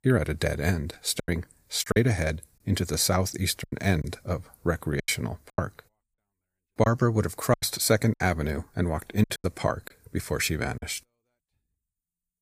you're at a dead end, staring straight ahead into the southeastern end of Recreational Park. Barbara would have crossed 2nd Avenue and walked into the park before she vanished.